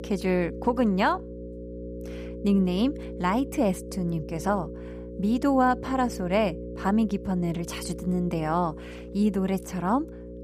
곡은요. 닉네임 라이트 에스투님께서 미도와 파라솔의 밤이 깊었네를 자주 듣는데요. 이 노래처럼